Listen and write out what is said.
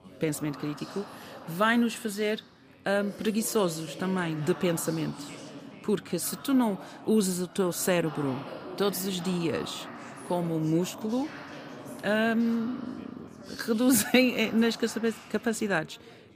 pensamento crítico vai nos fazer um, preguiçosos também de pensamento porque se tu não usas o teu cérebro todos os dias como músculo, um músculo reduzem nas capacidades